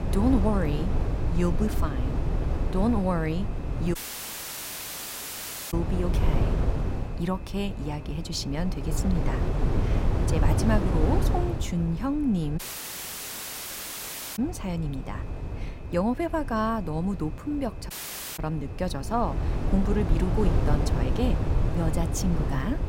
Don't worry, you'll be fine. Don't worry, you'll be okay. 이렇게 이야기해 주시면 되겠습니다. 이제 마지막으로 송준형 님 사연입니다. 영어 회화가 너무 높은 벽처럼 느껴져서 공부를 미루고 있던 저에게 여자친구가